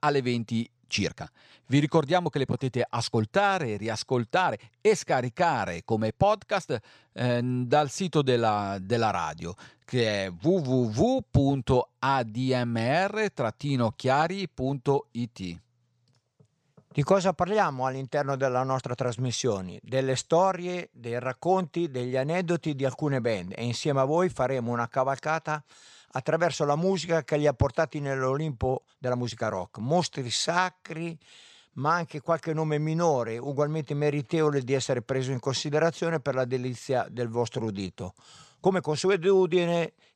Circa. Vi ricordiamo che le potete ascoltare, riascoltare e scaricare come podcast eh, dal sito della, della radio che è www.admr-chiari.it. Di cosa parliamo all'interno della nostra trasmissione? Delle storie, dei racconti, degli aneddoti di alcune band e insieme a voi faremo una cavalcata attraverso la musica che li ha portati nell'Olimpo della musica rock, mostri sacri, ma anche qualche nome minore, ugualmente meritevole di essere preso in considerazione per la delizia del vostro udito. Come consuetudine,